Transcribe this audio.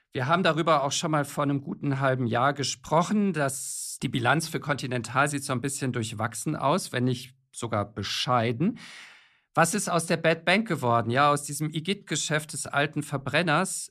Wir haben darüber auch schon mal vor einem guten halben Jahr gesprochen, dass die Bilanz für Continental sieht so ein bisschen durchwachsen aus, wenn nicht sogar bescheiden. Was ist aus der Bad Bank geworden? Ja, aus diesem IGIT-Geschäft des alten Verbrenners